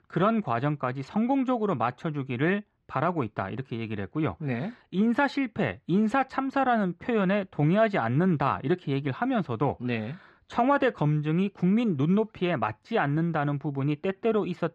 그런 과정까지 성공적으로 맞춰 주기를 바라고 있다 이렇게 얘기를 했고요. 네. 인사 실패, 인사 참사라는 표현에 동의하지 않는다 이렇게 얘기를 하면서도 네. 청와대 검증이 국민 눈높이에 맞지 않는다는 부분이 때때로